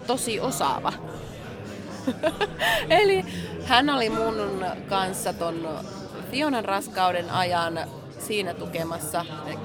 tosi osaava. Eli hän oli mun kanssa ton Fionan raskauden ajan siinä tukemassa